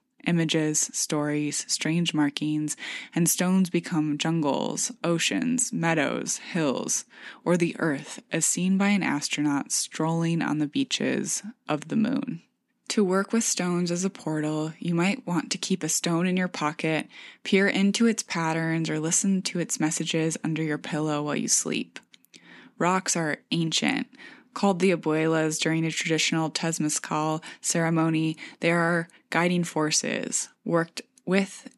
images, stories, strange markings, and stones become jungles, oceans, meadows, hills, or the earth as seen by an astronaut strolling on the beaches of the moon. To work with stones as a portal, you might want to keep a stone in your pocket, peer into its patterns, or listen to its messages under your pillow while you sleep. Rocks are ancient. Called the abuelas during a traditional Tezmiscal ceremony, they are guiding forces worked with